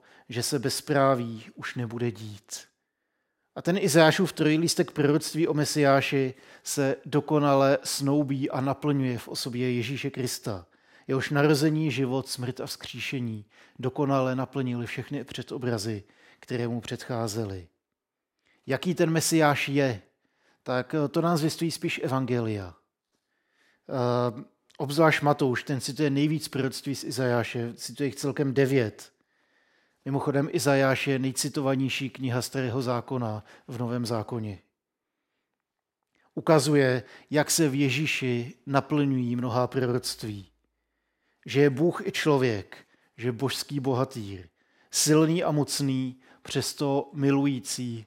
že se bezpráví už nebude dít. A ten Izášův trojlístek proroctví o Mesiáši se dokonale snoubí a naplňuje v osobě Ježíše Krista. Jehož narození, život, smrt a vzkříšení dokonale naplnili všechny předobrazy, které mu předcházely. Jaký ten Mesiáš je, tak to nás vystují spíš Evangelia. Uh, Obzvlášť Matouš, ten cituje nejvíc proroctví z Izajáše, cituje jich celkem devět. Mimochodem, Izajáš je nejcitovanější kniha Starého zákona v Novém zákoně. Ukazuje, jak se v Ježíši naplňují mnohá proroctví. Že je Bůh i člověk, že je božský bohatýr, silný a mocný, přesto milující,